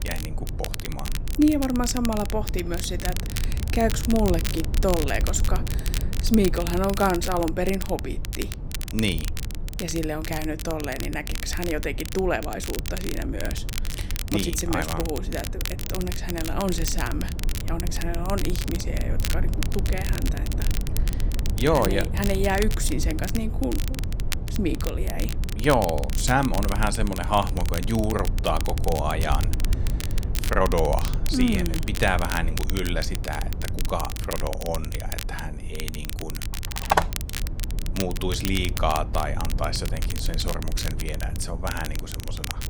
jäin niin kuin pohtimaan. Niin ja varmaan samalla pohtii myös sitä, että käykö mullekin tolle, koska Smeagolhan on myös alun perin hobitti. Niin. Ja sille on käynyt tolleen, niin näkeekö hän jotenkin tulevaisuutta siinä myös. Mutta niin, sitten se aivan. myös puhuu sitä, että, että onneksi hänellä on se Sam ja onneksi hänellä on ihmisiä, jotka niinku tukee häntä, että hän ja... ei hänen jää yksin sen kanssa niin kuin jäi. Joo, Sam on vähän semmoinen hahmo, joka juuruttaa koko ajan Frodoa siihen mm. pitää vähän niinku yllä sitä, että kuka Frodo on ja että hän ei niin kuin muutuisi liikaa tai antaisi jotenkin sen sormuksen viedä, että se on vähän niinku semmoisena...